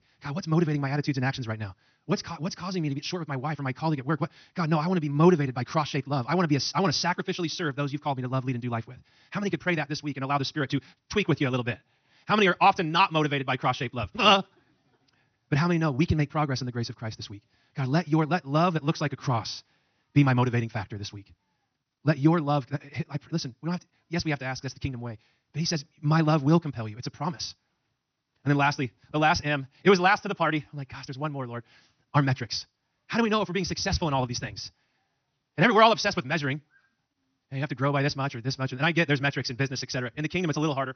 god what's motivating my attitudes and actions right now what's, co- what's causing me to be short with my wife or my colleague at work what? god no i want to be motivated by cross-shaped love i want to be a i want to sacrificially serve those you've called me to love lead and do life with how many could pray that this week and allow the spirit to tweak with you a little bit how many are often not motivated by cross-shaped love but how many know we can make progress in the grace of christ this week god let your let love that looks like a cross be my motivating factor this week let your love I, listen we don't have to yes we have to ask that's the kingdom way but he says my love will compel you it's a promise and then lastly the last m it was last to the party i'm like gosh there's one more lord our metrics how do we know if we're being successful in all of these things? And every, we're all obsessed with measuring. And you have to grow by this much or this much. And I get there's metrics in business, et cetera. In the kingdom, it's a little harder,